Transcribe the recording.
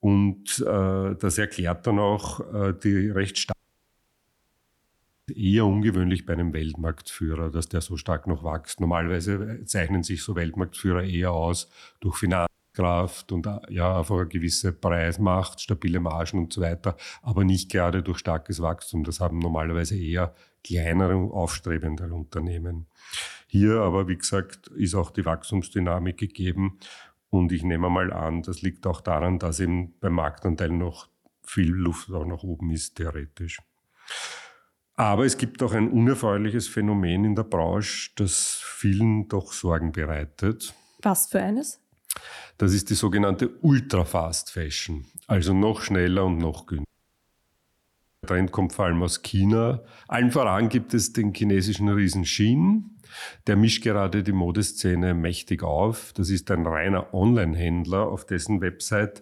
Und äh, das erklärt dann auch äh, die recht starke eher ungewöhnlich bei einem Weltmarktführer, dass der so stark noch wächst. Normalerweise zeichnen sich so Weltmarktführer eher aus durch Finanzkraft und ja, auf eine gewisse Preismacht, stabile Margen und so weiter. Aber nicht gerade durch starkes Wachstum. Das haben normalerweise eher kleinere, aufstrebende Unternehmen. Hier aber, wie gesagt, ist auch die Wachstumsdynamik gegeben. Und ich nehme mal an, das liegt auch daran, dass eben beim Marktanteil noch viel Luft nach oben ist, theoretisch. Aber es gibt auch ein unerfreuliches Phänomen in der Branche, das vielen doch Sorgen bereitet. Was für eines? Das ist die sogenannte Ultra Fast Fashion. Also noch schneller und noch günstiger. der Trend kommt vor allem aus China. Allen voran gibt es den chinesischen Riesen Shin. Der mischt gerade die Modeszene mächtig auf. Das ist ein reiner Online-Händler, auf dessen Website